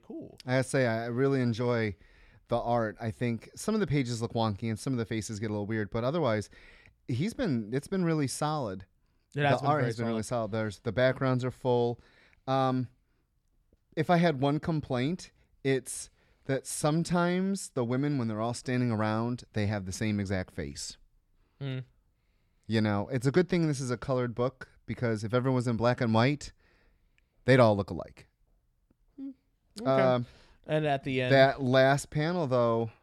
cool i gotta say i really enjoy the art, I think, some of the pages look wonky and some of the faces get a little weird, but otherwise, he's been. It's been really solid. It the been art has been long. really solid. There's the backgrounds are full. Um, if I had one complaint, it's that sometimes the women, when they're all standing around, they have the same exact face. Mm. You know, it's a good thing this is a colored book because if everyone was in black and white, they'd all look alike. Mm. Okay. Uh, and at the end that last panel though